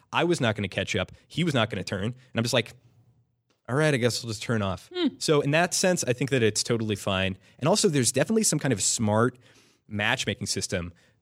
I was not going to catch up, he was not going to turn and I'm just like all right, I guess we'll just turn off. Mm. So in that sense, I think that it's totally fine. And also there's definitely some kind of smart matchmaking system.